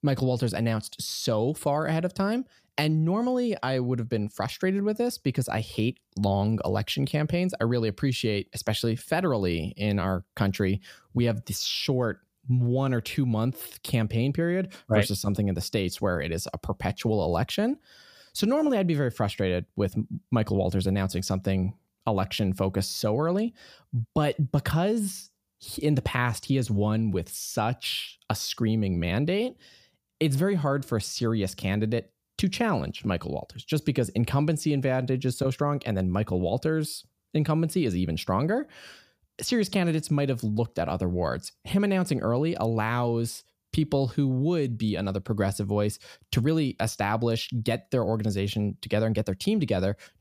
Michael Walters announced so far ahead of time, and normally I would have been frustrated with this because I hate long election campaigns. I really appreciate especially federally in our country. We have this short one or two month campaign period right. versus something in the States where it is a perpetual election. So, normally I'd be very frustrated with Michael Walters announcing something election focused so early. But because he, in the past he has won with such a screaming mandate, it's very hard for a serious candidate to challenge Michael Walters just because incumbency advantage is so strong and then Michael Walters' incumbency is even stronger. Serious candidates might have looked at other wards. Him announcing early allows people who would be another progressive voice to really establish, get their organization together, and get their team together